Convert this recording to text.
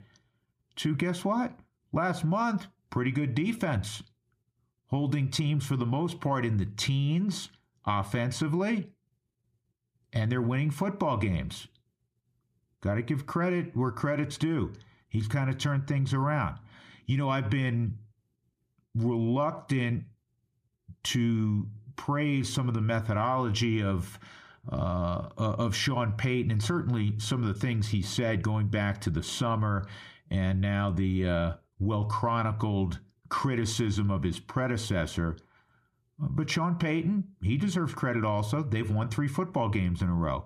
to guess what? Last month, pretty good defense, holding teams for the most part in the teens offensively, and they're winning football games. Got to give credit where credit's due. He's kind of turned things around. You know, I've been reluctant to praise some of the methodology of. Uh, of Sean Payton, and certainly some of the things he said going back to the summer and now the uh, well-chronicled criticism of his predecessor. But Sean Payton, he deserves credit also. They've won three football games in a row,